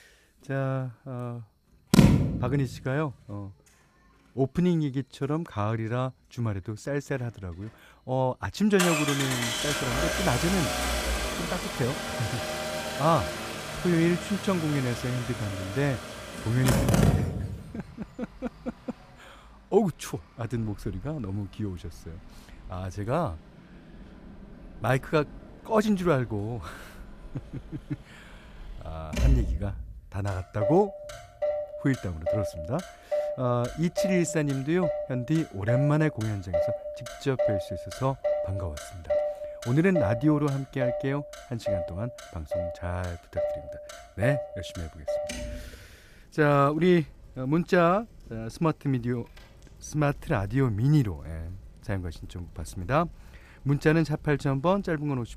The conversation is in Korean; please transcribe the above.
자, 어, 박은희 씨가요, 어, 오프닝 얘기처럼 가을이라 주말에도 쌀쌀하더라고요. 어, 아침, 저녁으로는 쌀쌀한데, 또 낮에는 좀 따뜻해요. 아, 토요일 춘천 공연에서 현디 봤는데, 공연이 끝날 때. 어우, 추워! 아, 든 목소리가 너무 귀여우셨어요. 아, 제가 마이크가 꺼진 줄 알고, 아, 한 얘기가 다 나갔다고 후일담으로 들었습니다. 아, 2714 님도요, 현디 오랜만에 공연장에서 직접 뵐수 있어서 반가웠습니다. 오늘은 라디오로 함께 할게요. 한 시간 동안 방송 잘 부탁드립니다. 네, 열심히 해보겠습니다. 자, 우리 문자 스마트 미디어 스마트 라디오 미니로에 자전거 예, 신청곡 받습니다. 문자는 7800번, 짧은 건